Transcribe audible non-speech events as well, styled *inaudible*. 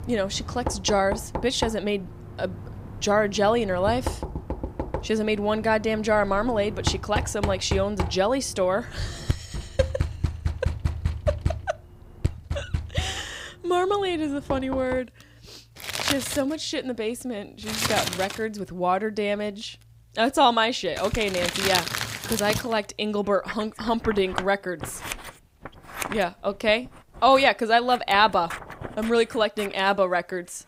You know, she collects jars. Bitch hasn't made a jar of jelly in her life. She hasn't made one goddamn jar of marmalade, but she collects them like she owns a jelly store. *laughs* Normally it is a funny word. She has so much shit in the basement. She's just got records with water damage. That's all my shit. Okay, Nancy. Yeah, cause I collect Engelbert hum- Humperdinck records. Yeah. Okay. Oh yeah, cause I love ABBA. I'm really collecting ABBA records.